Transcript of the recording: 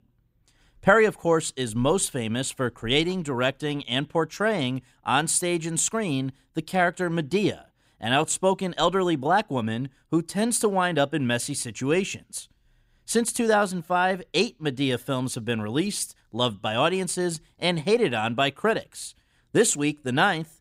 Perry, of course, is most famous for creating, directing, and portraying on stage and screen the character Medea, an outspoken elderly black woman who tends to wind up in messy situations. Since 2005, eight Medea films have been released, loved by audiences, and hated on by critics. This week, the ninth,